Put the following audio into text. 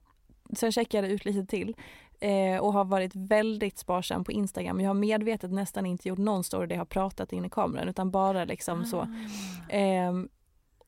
sen checkade jag ut lite till. Och har varit väldigt sparsam på Instagram. Jag har medvetet nästan inte gjort någon story där jag har pratat in i kameran utan bara liksom mm. så.